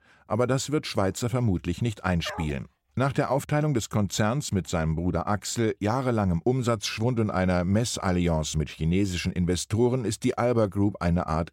aber das wird Schweizer vermutlich nicht einspielen. Nach der Aufteilung des Konzerns mit seinem Bruder Axel, jahrelangem Umsatz, schwunden einer Messallianz mit chinesischen Investoren, ist die Alba Group eine Art